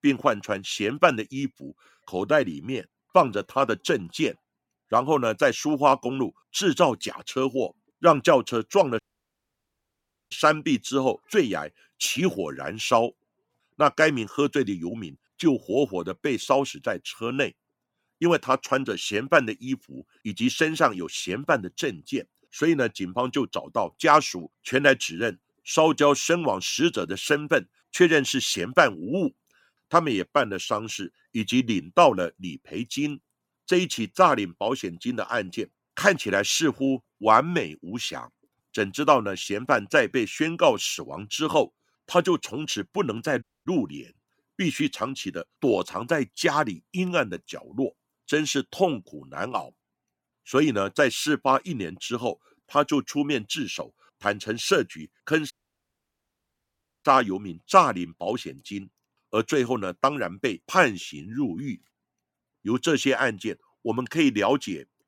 并换穿嫌犯的衣服，口袋里面放着他的证件。然后呢，在苏花公路制造假车祸，让轿车撞了山壁之后坠崖，起火燃烧。那该名喝醉的游民就活活的被烧死在车内，因为他穿着嫌犯的衣服，以及身上有嫌犯的证件，所以呢，警方就找到家属前来指认。烧焦身亡死者的身份确认是嫌犯无误，他们也办了丧事，以及领到了理赔金。这一起诈领保险金的案件看起来似乎完美无瑕，怎知道呢？嫌犯在被宣告死亡之后，他就从此不能再露脸，必须长期的躲藏在家里阴暗的角落，真是痛苦难熬。所以呢，在事发一年之后，他就出面自首。坦诚设局坑杀游民，诈领保险金，而最后呢，当然被判刑入狱。由这些案件，我们可以了解